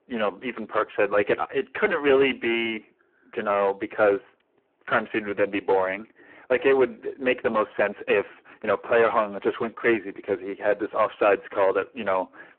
you know even Park said like it it couldn't really be you know because crime scene would then be boring. Like, it would make the most sense if, you know, player hung just went crazy because he had this offsides call that, you know,